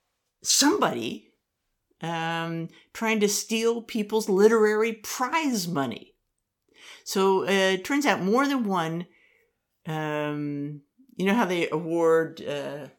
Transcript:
somebody um, trying to steal people's literary prize money. So uh, it turns out more than one. Um, you know how they award